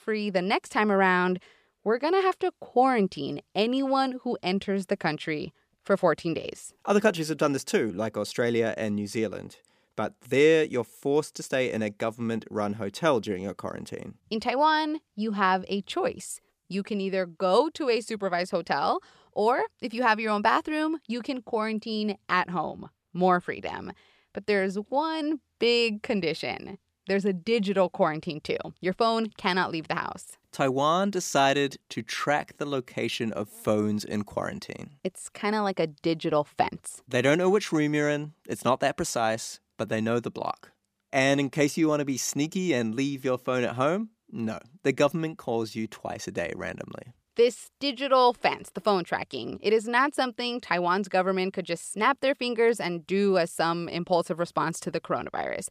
free the next time around, we're going to have to quarantine anyone who enters the country for 14 days. Other countries have done this too, like Australia and New Zealand. But there, you're forced to stay in a government run hotel during your quarantine. In Taiwan, you have a choice. You can either go to a supervised hotel or if you have your own bathroom, you can quarantine at home. More freedom. But there's one big condition there's a digital quarantine too. Your phone cannot leave the house. Taiwan decided to track the location of phones in quarantine. It's kind of like a digital fence. They don't know which room you're in, it's not that precise, but they know the block. And in case you want to be sneaky and leave your phone at home, no, the government calls you twice a day randomly. This digital fence, the phone tracking, it is not something Taiwan's government could just snap their fingers and do as some impulsive response to the coronavirus.